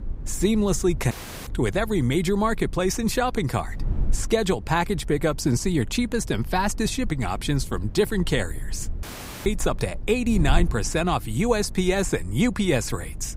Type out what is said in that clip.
seamlessly connect with every major marketplace and shopping cart. Schedule package pickups and see your cheapest and fastest shipping options from different carriers. rates up to 89% off USPS and UPS rates.